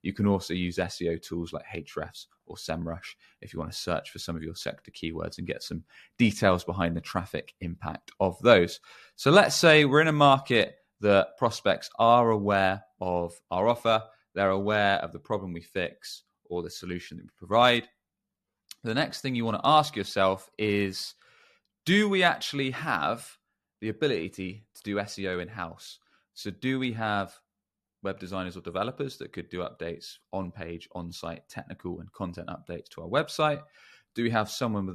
You can also use SEO tools like HREFs or SEMrush if you want to search for some of your sector keywords and get some details behind the traffic impact of those. So let's say we're in a market that prospects are aware of our offer, they're aware of the problem we fix or the solution that we provide. The next thing you want to ask yourself is do we actually have? The ability to do SEO in house. So, do we have web designers or developers that could do updates on page, on site, technical, and content updates to our website? Do we have someone